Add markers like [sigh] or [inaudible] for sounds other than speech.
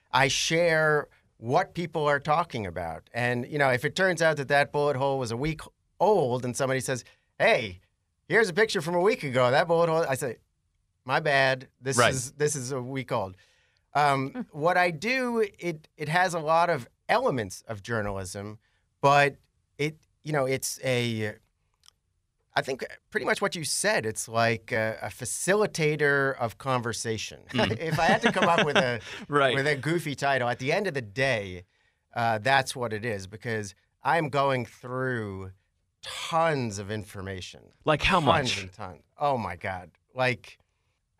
I share what people are talking about. And you know, if it turns out that that bullet hole was a week old, and somebody says, hey, here's a picture from a week ago that bullet hole, I say, my bad. This right. is this is a week old. Um, [laughs] what I do, it, it has a lot of. Elements of journalism, but it you know it's a. I think pretty much what you said. It's like a, a facilitator of conversation. Mm. [laughs] if I had to come up with a right. with a goofy title, at the end of the day, uh, that's what it is. Because I am going through tons of information. Like how tons much? Tons tons. Oh my god! Like,